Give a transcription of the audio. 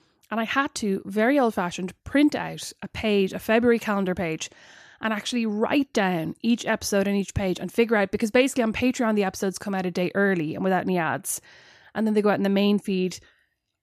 And I had to very old-fashioned print out a page, a February calendar page, and actually write down each episode in each page and figure out because basically on Patreon the episodes come out a day early and without any ads, and then they go out in the main feed.